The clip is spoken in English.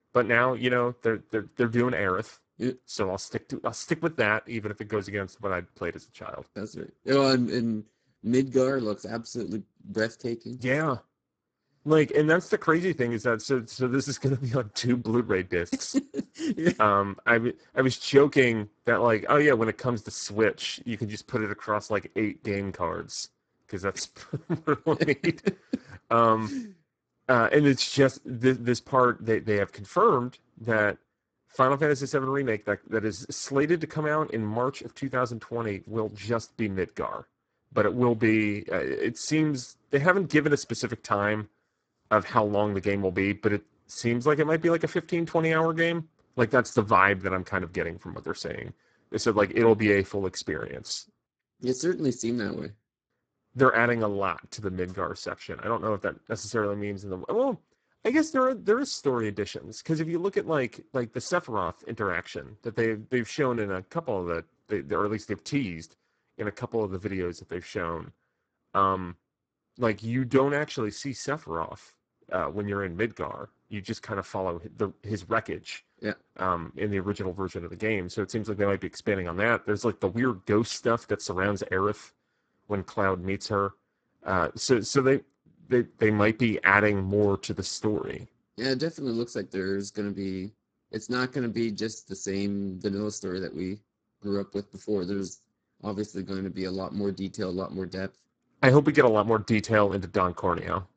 But now, you know they're they're they're doing Aerith. Yeah. So I'll stick to I'll stick with that, even if it goes against what I played as a child. That's right. and and Midgar looks absolutely breathtaking. Yeah. Like and that's the crazy thing is that so so this is gonna be on two Blu-ray discs. yeah. Um, I, w- I was joking that like oh yeah when it comes to Switch you can just put it across like eight game cards because that's what we <we'll> need. um, uh, and it's just th- this part they, they have confirmed that Final Fantasy VII remake that that is slated to come out in March of 2020 will just be Midgar, but it will be uh, it seems they haven't given a specific time of how long the game will be but it seems like it might be like a 15 20 hour game like that's the vibe that i'm kind of getting from what they're saying they said like it'll be a full experience it certainly seemed that way they're adding a lot to the midgar section i don't know if that necessarily means in the well i guess there are there is story additions because if you look at like like the sephiroth interaction that they they've shown in a couple that they or at least they've teased in a couple of the videos that they've shown um like you don't actually see Sephiroth uh, when you're in Midgar, you just kind of follow the, his wreckage. Yeah. Um. In the original version of the game, so it seems like they might be expanding on that. There's like the weird ghost stuff that surrounds Aerith when Cloud meets her. Uh. So so they, they they might be adding more to the story. Yeah, it definitely looks like there's going to be. It's not going to be just the same vanilla story that we grew up with before. There's obviously going to be a lot more detail, a lot more depth i hope we get a lot more detail into don corneo